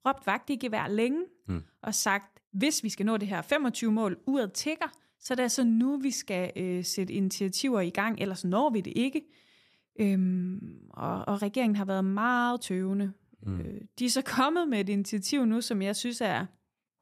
råbt vagt i gevær længe mm. og sagt, at hvis vi skal nå det her 25-mål, uadtækker, tækker, så er det så altså nu, vi skal øh, sætte initiativer i gang, ellers når vi det ikke. Øhm, og, og regeringen har været meget tøvende. Mm. De er så kommet med et initiativ nu, som jeg synes er